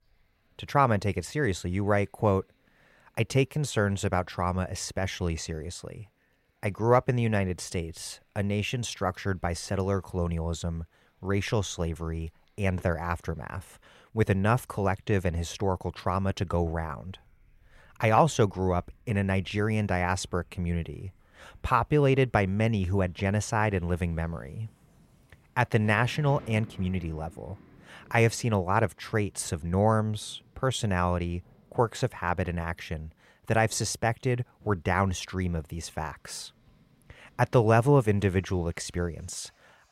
to trauma and take it seriously you write quote i take concerns about trauma especially seriously i grew up in the united states a nation structured by settler colonialism racial slavery and their aftermath with enough collective and historical trauma to go round. I also grew up in a Nigerian diasporic community, populated by many who had genocide and living memory. At the national and community level, I have seen a lot of traits of norms, personality, quirks of habit and action that I've suspected were downstream of these facts. At the level of individual experience,